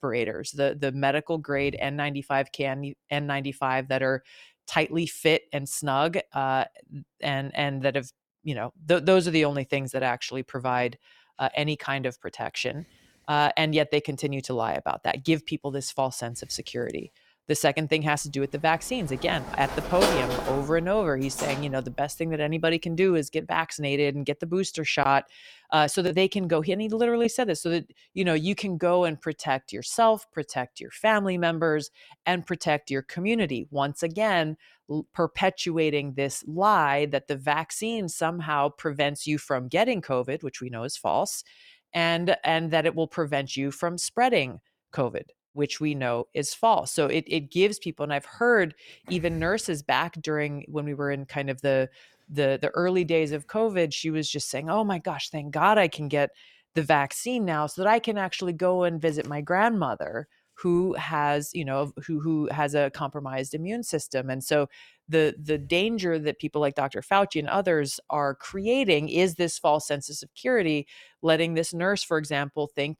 the, the medical grade n95 can n95 that are tightly fit and snug uh, and and that have you know th- those are the only things that actually provide uh, any kind of protection uh, and yet they continue to lie about that give people this false sense of security the second thing has to do with the vaccines. Again, at the podium, over and over, he's saying, you know, the best thing that anybody can do is get vaccinated and get the booster shot uh, so that they can go. And he literally said this so that, you know, you can go and protect yourself, protect your family members, and protect your community. Once again, l- perpetuating this lie that the vaccine somehow prevents you from getting COVID, which we know is false, and and that it will prevent you from spreading COVID which we know is false. So it, it gives people and I've heard even nurses back during when we were in kind of the the the early days of covid, she was just saying, "Oh my gosh, thank God I can get the vaccine now so that I can actually go and visit my grandmother who has, you know, who who has a compromised immune system." And so the, the danger that people like Dr. Fauci and others are creating is this false sense of security, letting this nurse, for example, think